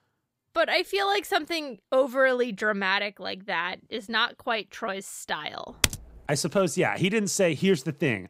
but I feel like something overly dramatic like that is not quite Troy's style I suppose yeah he didn't say here's the thing